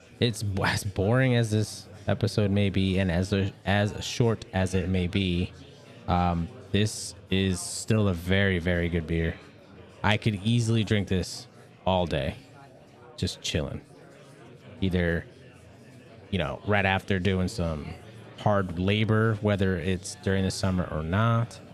it's as boring as this episode may be and as, as short as it may be um this is still a very very good beer i could easily drink this all day just chilling either you know, right after doing some hard labor, whether it's during the summer or not,